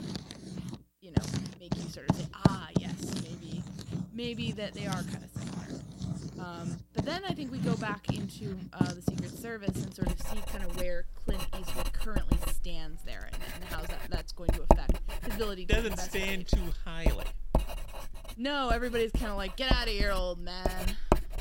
you know make you sort of say ah yes maybe maybe that they are kind of similar um but then i think we go back into uh the secret service and sort of see kind of where clint eastwood currently stands there and and how's that that's going to affect his ability to doesn't stand too highly no everybody's kind of like get out of here old man